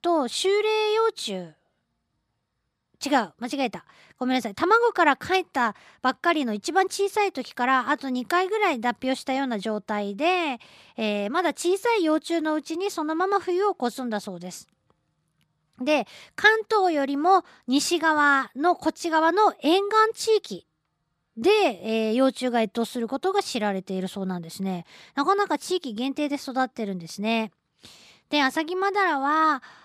と修霊幼虫。違違う間違えたごめんなさい卵からかえったばっかりの一番小さい時からあと2回ぐらい脱皮をしたような状態で、えー、まだ小さい幼虫のうちにそのまま冬を越すんだそうですで関東よりも西側のこっち側の沿岸地域で、えー、幼虫が越冬することが知られているそうなんですね。なかなかか地域限定ででで育ってるんですねでアサギマダラは